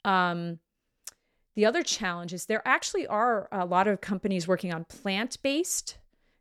the other challenge is there actually are a lot of companies working on plant based